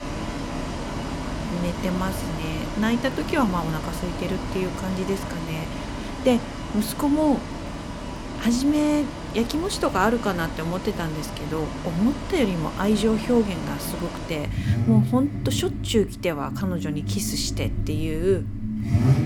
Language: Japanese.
寝てますね泣いた時はまあお腹空いてるっていう感じですかねで息子も初めやきもちとかあるかなって思ってたんですけど思ったよりも愛情表現がすごくてもうほんとしょっちゅう来ては彼女にキスしてっていう